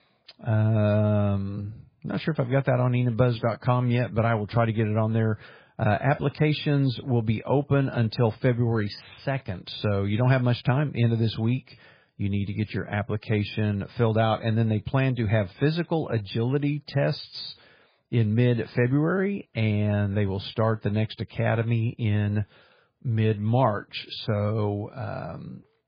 not sure if i've got that on enabuzz.com yet but i will try to get it on there uh, applications will be open until february 2nd so you don't have much time At the end of this week you need to get your application filled out and then they plan to have physical agility tests in mid February, and they will start the next academy in mid March. So um,